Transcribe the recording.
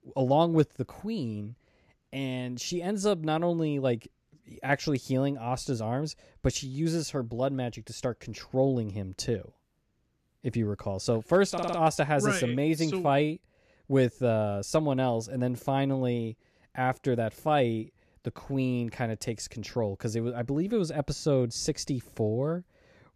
along with the queen and she ends up not only like actually healing asta's arms but she uses her blood magic to start controlling him too if you recall so first asta has right. this amazing so... fight with uh, someone else and then finally after that fight the queen kind of takes control because it was i believe it was episode 64